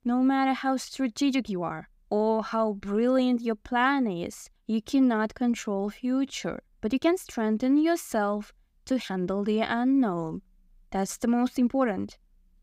no matter how strategic you are or how brilliant your plan is you cannot control future but you can strengthen yourself to handle the unknown that's the most important